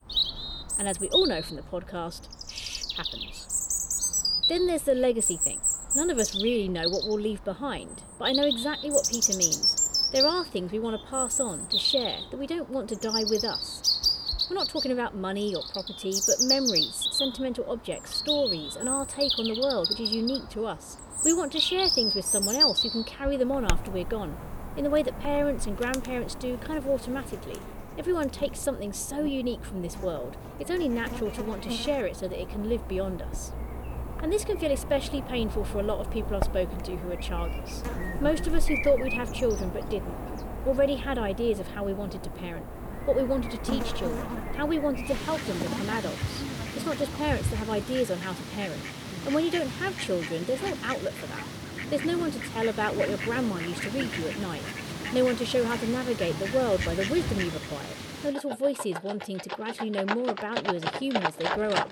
And as we all know from the podcast, shh happens. Then there's the legacy thing. None of us really know what we'll leave behind, but I know exactly what Peter means. There are things we want to pass on, to share, that we don't want to die with us. We're not talking about money or property, but memories, sentimental objects, stories, and our take on the world, which is unique to us. We want to share things with someone else who can carry them on after we're gone, in the way that parents and grandparents do, kind of automatically. Everyone takes something so unique from this world, it's only natural to want to share it so that it can live beyond us. And this can feel especially painful for a lot of people I've spoken to who are childless. Most of us who thought we'd have children but didn't already had ideas of how we wanted to parent, what we wanted to teach children, how we wanted to help them become adults. It's not just parents that have ideas on how to parent. And when you don't have children, there's no outlet for that. There's no one to tell about what your grandma used to read you at night. No one to show how to navigate the world by the wisdom you've acquired. No little voices wanting to gradually know more about you as a human as they grow up.